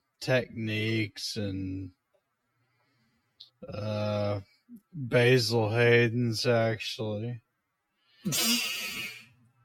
techniques and uh, Basil Hayden's actually.